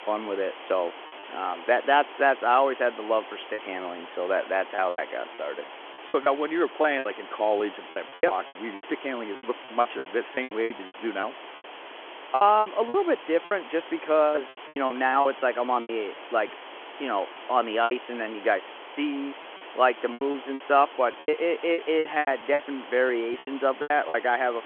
fun with it. So, um, that that's, that's, I always had the love for stick handling. So that, that's how that got started. So now when you were playing, like in college and playing pro yep. hockey, we were you stick handling as much or the same way that you do now. Um, a little bit different just because, you know, now it's like, I'm on the, like, you know, on the ice and then you guys see like the moves and stuff but it, it it it had definite variations of that like I have a